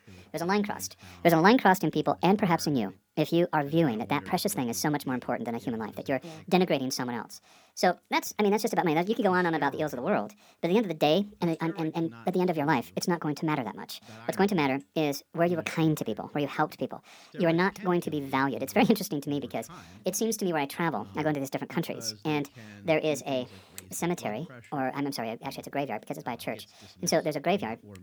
There's a line crossed. There's a line crossed in people, and perhaps in you, if you are viewing that that precious thing is so much more important than a human life that you're yeah. denigrating someone else. So that's. I mean, that's just about money. You could go on and on about the ills of the world. But at the end of the day and, the, and and and at the end of your life it's not going to matter that much what's going to matter is where you were kind to people where you helped people you are not going to be valued it's very interesting to me because it seems to me where I travel I go into these different countries and there is a cemetery or I'm, I'm sorry actually it's a graveyard because it's by a church and so there's a graveyard